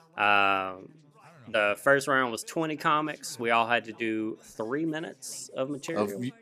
the first round was 20 comics. We all had to do three minutes of